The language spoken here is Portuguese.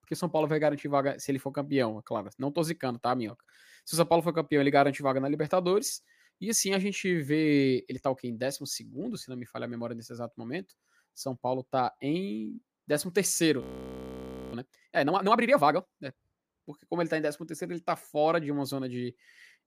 Porque São Paulo vai garantir vaga se ele for campeão, é claro. Não tô zicando, tá, minhoca? Se o São Paulo for campeão, ele garante vaga na Libertadores. E assim a gente vê, ele está o okay, quê? Em 12 º se não me falha a memória nesse exato momento. São Paulo tá em 13o, né? É, não, não abriria vaga, né? Porque como ele está em 13 ele tá fora de uma zona de,